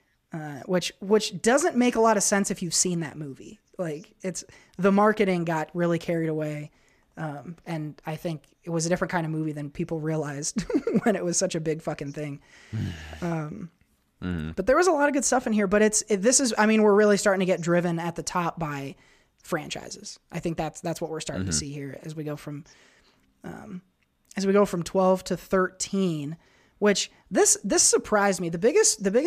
which which doesn't make a lot of sense if you've seen that movie like it's the marketing got really carried away um, and I think it was a different kind of movie than people realized when it was such a big fucking thing um Mm-hmm. But there was a lot of good stuff in here. But it's, it, this is, I mean, we're really starting to get driven at the top by franchises. I think that's, that's what we're starting mm-hmm. to see here as we go from, um, as we go from 12 to 13, which this, this surprised me. The biggest, the